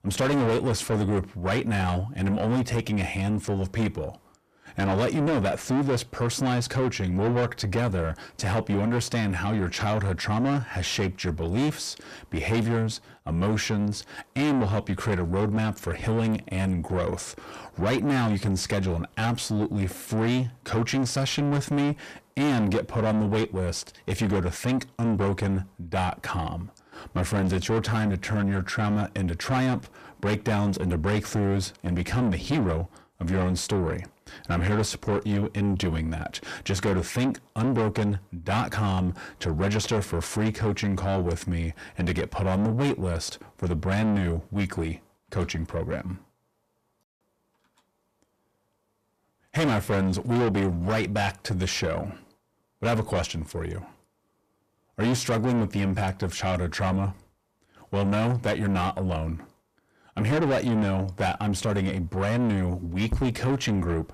I'm starting a waitlist for the group right now and I'm only taking a handful of people. And I'll let you know that through this personalized coaching, we'll work together to help you understand how your childhood trauma has shaped your beliefs, behaviors, emotions, and will help you create a roadmap for healing and growth. Right now, you can schedule an absolutely free coaching session with me and get put on the wait list if you go to thinkunbroken.com. My friends, it's your time to turn your trauma into triumph, breakdowns into breakthroughs, and become the hero of your own story. And I'm here to support you in doing that. Just go to thinkunbroken.com to register for a free coaching call with me and to get put on the wait list for the brand new weekly coaching program. Hey, my friends, we will be right back to the show. But I have a question for you Are you struggling with the impact of childhood trauma? Well, know that you're not alone i'm here to let you know that i'm starting a brand new weekly coaching group